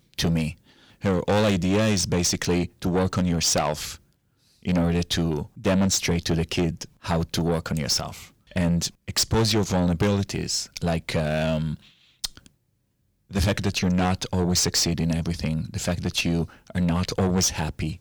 to me. Her whole idea is basically to work on yourself. In order to demonstrate to the kid how to work on yourself and expose your vulnerabilities, like um, the fact that you're not always succeeding in everything, the fact that you are not always happy,